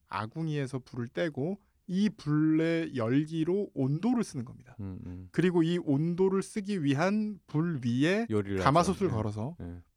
아궁이에서 불을 떼고. 이 불의 열기로 온도를 쓰는 겁니다. 음, 음. 그리고 이 온도를 쓰기 위한 불 위에 가마솥을 하죠. 걸어서 네, 네.